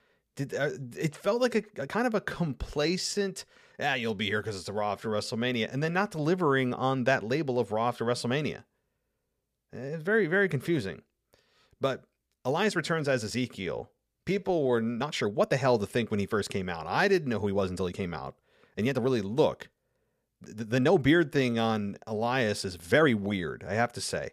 did uh, it felt like a, a kind of a complacent, ah, you'll be here because it's a Raw after WrestleMania and then not delivering on that label of Raw after WrestleMania. It was very, very confusing. But Elias returns as Ezekiel. People were not sure what the hell to think when he first came out. I didn't know who he was until he came out and you had to really look. The, the no beard thing on elias is very weird i have to say